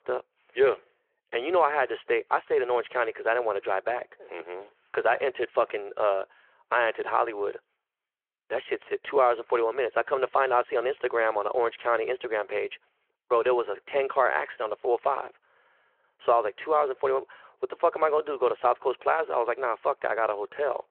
up. Yeah. And you know I had to stay. I stayed in Orange County because I didn't want to drive back. Because mm-hmm. I entered fucking, uh I entered Hollywood. That shit said two hours and 41 minutes. I come to find out, I see on Instagram, on the Orange County Instagram page, bro, there was a 10 car accident on the 405. So I was like, two hours and 41. What the fuck am I going to do? Go to South Coast Plaza? I was like, nah, fuck that. I got a hotel.